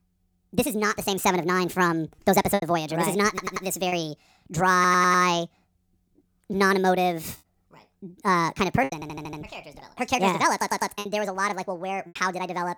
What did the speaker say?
this is not the same seven of nine from those episodes of voyager right. this is not this very dry non-emotive uh kind of person. Her characters developed. Her characters yeah. developed and there was a lot of like, well where how did I develop?